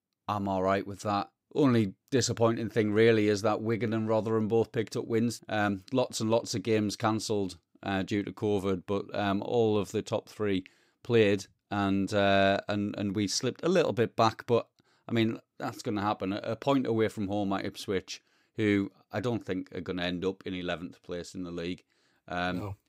I'm all right with that. Only disappointing thing, really, is that Wigan and Rotherham both picked up wins. Um, lots and lots of games cancelled uh, due to COVID, but um, all of the top three played, and uh, and and we slipped a little bit back. But I mean, that's going to happen. A point away from home at Ipswich, who I don't think are going to end up in eleventh place in the league. Um, no.